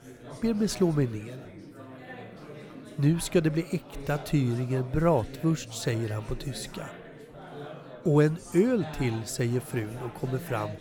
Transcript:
ber mig slå mig ner nu ska det bli äkta tyringer Bratwurst säger han på tyska. Och en öl till säger frun och kommer fram